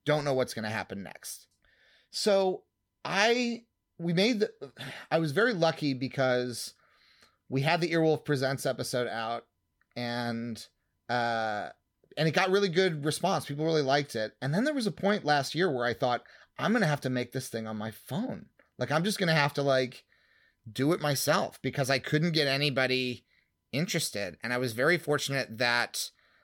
don't know what's going to happen next. So I, we made the, I was very lucky because. We had the Earwolf Presents episode out, and uh, and it got really good response. People really liked it. And then there was a point last year where I thought I'm going to have to make this thing on my phone. Like I'm just going to have to like do it myself because I couldn't get anybody interested. And I was very fortunate that